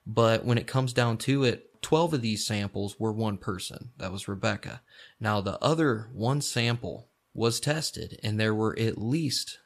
But when it comes down to it, 12 of these samples were one person. That was Rebecca. Now the other one sample was tested and there were at least